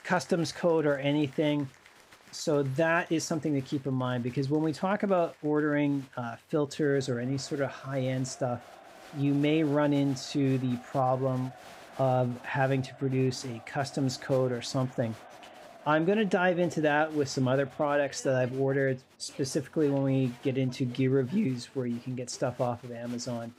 customs code or anything. So, that is something to keep in mind because when we talk about ordering uh, filters or any sort of high end stuff, you may run into the problem of having to produce a customs code or something. I'm going to dive into that with some other products that I've ordered, specifically when we get into gear reviews where you can get stuff off of Amazon.